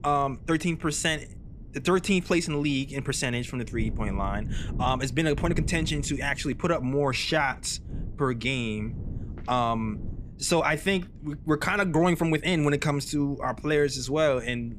um, thirteen 13%, percent, the thirteenth place in the league in percentage from the three point line. Um, it's been a point of contention to actually put up more shots per game. Um, So I think we're kind of growing from within when it comes to our players as well, and